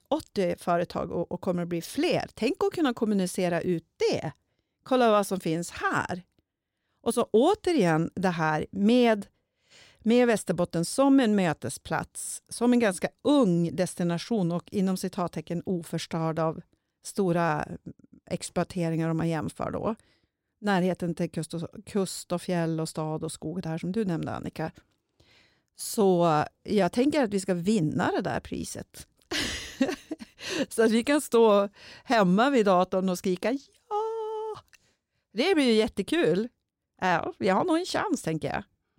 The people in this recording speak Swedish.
80 företag och kommer att bli fler tänk att kunna kommunicera ut det. Kolla vad som finns här. Och så återigen det här med, med Västerbotten som en mötesplats. Som en ganska ung destination och inom citattecken oförstörd av stora exploateringar om man jämför. Då. Närheten till kust och, kust och fjäll och stad och skog, det här som du nämnde Annika. Så jag tänker att vi ska vinna det där priset. Så att vi kan stå hemma vid datorn och skrika ja. Det blir ju jättekul. Vi äh, har nog en chans tänker jag.